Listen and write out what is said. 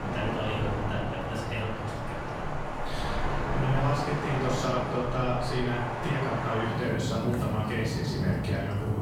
mitä nyt alihyödynnetään, mitä pitäisi ehdottomasti käyttää enemmän? No me laskettiin tuossa tota, siinä tiekarttaa yhteydessä muutama case-esimerkkiä, eli me